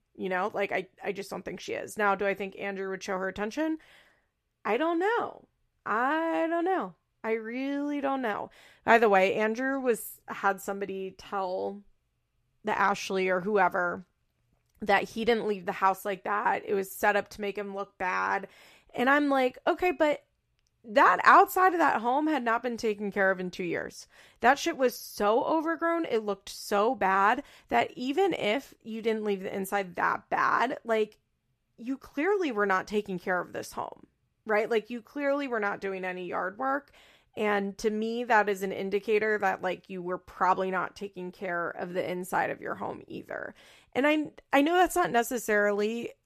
You know, like I, I just don't think she is. Now do I think Andrew would show her attention? I don't know. I don't know. I really don't know. By the way, Andrew was had somebody tell the Ashley or whoever that he didn't leave the house like that. It was set up to make him look bad. And I'm like, "Okay, but that outside of that home had not been taken care of in 2 years. That shit was so overgrown, it looked so bad that even if you didn't leave the inside that bad, like you clearly were not taking care of this home, right? Like you clearly were not doing any yard work and to me that is an indicator that like you were probably not taking care of the inside of your home either and i i know that's not necessarily